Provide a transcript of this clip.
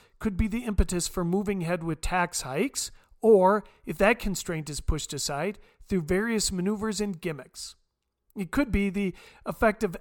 could be the impetus for moving ahead with tax hikes. Or, if that constraint is pushed aside, through various maneuvers and gimmicks. It could be the effect of